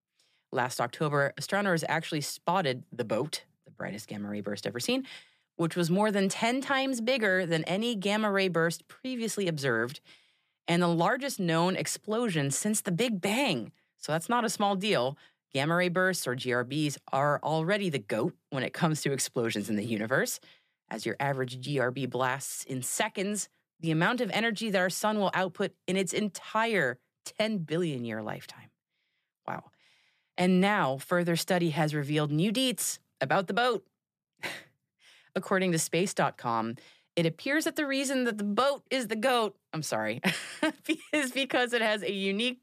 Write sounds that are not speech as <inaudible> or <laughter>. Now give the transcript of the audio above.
Last October, astronomers actually spotted the boat, the brightest gamma ray burst ever seen, which was more than 10 times bigger than any gamma ray burst previously observed and the largest known explosion since the Big Bang. So that's not a small deal. Gamma ray bursts or GRBs are already the goat when it comes to explosions in the universe, as your average GRB blasts in seconds the amount of energy that our sun will output in its entire 10 billion year lifetime wow and now further study has revealed new deets about the boat <laughs> according to space.com it appears that the reason that the boat is the goat i'm sorry <laughs> is because it has a